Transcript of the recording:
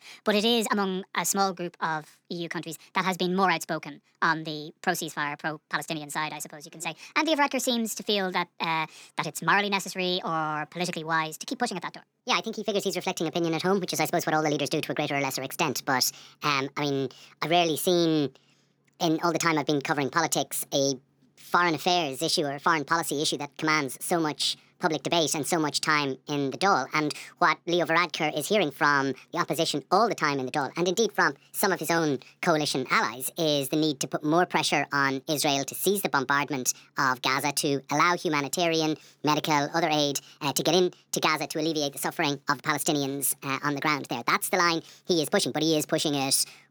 but it is among a small group of EU countries that has been more outspoken on the pro ceasefire, pro-Palestinian side, I suppose you can say. And Leo Varadkar seems to feel that uh, that it's morally necessary or politically wise to keep pushing at that door. Yeah, I think he figures he's reflecting opinion at home, which is I suppose what all the leaders do to a greater or lesser extent. But um, I mean, I've rarely seen in all the time I've been covering politics a foreign affairs issue or foreign policy issue that commands so much public debate and so much time in the doll. And what Leo Varadkar is hearing from the opposition all the time in the DAW, and indeed from some of his own coalition allies is the need to put more pressure on Israel to cease the bombardment of Gaza, to allow humanitarian, medical, other aid uh, to get in to Gaza, to alleviate the suffering of the Palestinians uh, on the ground there. That's the line he is pushing, but he is pushing it